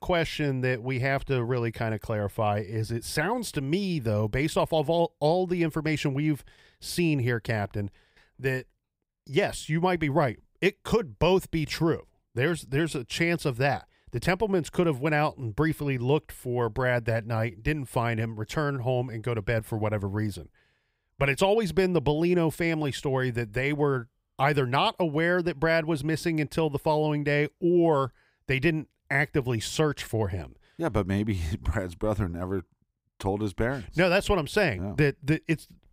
question that we have to really kind of clarify is it sounds to me though based off of all all the information we've seen here captain that yes you might be right it could both be true there's there's a chance of that. The Templemans could have went out and briefly looked for Brad that night, didn't find him, return home, and go to bed for whatever reason. But it's always been the Bellino family story that they were either not aware that Brad was missing until the following day, or they didn't actively search for him. Yeah, but maybe Brad's brother never told his parents. No, that's what I'm saying. Yeah. That, that it's.